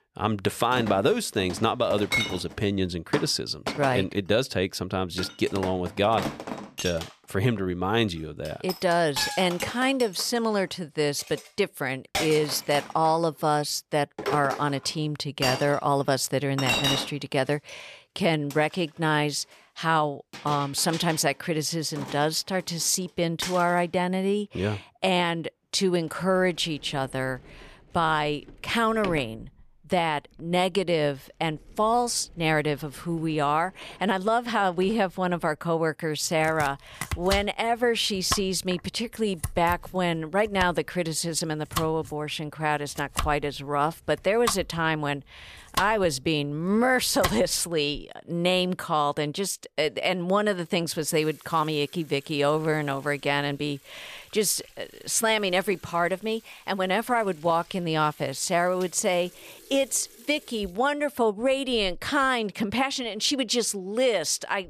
i'm defined by those things not by other people's opinions and criticisms right and it does take sometimes just getting along with god to for him to remind you of that it does and kind of similar to this but different is that all of us that are on a team together all of us that are in that ministry together can recognize how Sometimes that criticism does start to seep into our identity and to encourage each other by countering that negative and False narrative of who we are. And I love how we have one of our coworkers, Sarah, whenever she sees me, particularly back when, right now, the criticism in the pro abortion crowd is not quite as rough, but there was a time when I was being mercilessly name called. And just, and one of the things was they would call me Icky Vicky over and over again and be just slamming every part of me. And whenever I would walk in the office, Sarah would say, It's Vicky, wonderful radio kind compassionate and she would just list I,